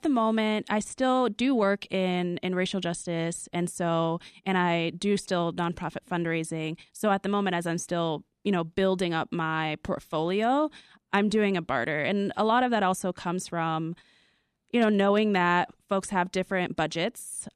the moment I still do work in, in racial justice and so and I do still nonprofit fundraising. So at the moment as I'm still, you know, building up my portfolio, I'm doing a barter. And a lot of that also comes from you know knowing that folks have different budgets